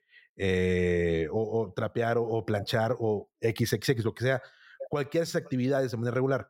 eh, o, o trapear, o, o planchar, o XXX, lo que sea, cualquier actividad de manera regular.